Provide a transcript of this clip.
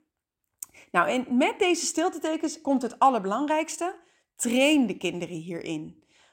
Nou, en met deze stilte tekens komt het allerbelangrijkste: train de kinderen hierin.